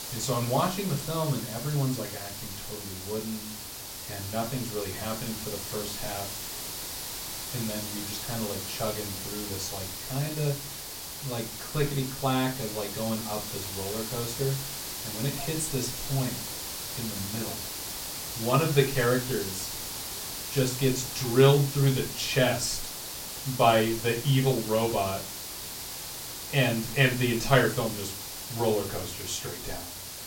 and so i'm watching the film and everyone's like acting totally wooden and nothing's really happening for the first half and then you're just kind of like chugging through this like kinda like clickety clack of like going up this roller coaster. And when it hits this point in the middle, one of the characters just gets drilled through the chest by the evil robot and and the entire film just roller coasters straight down.